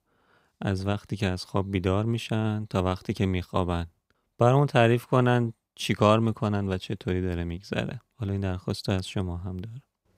از وقتی که از خواب بیدار میشن تا وقتی که میخوابن برامون تعریف کنن چی کار میکنن و چطوری داره میگذره حالا این درخواست از شما هم داره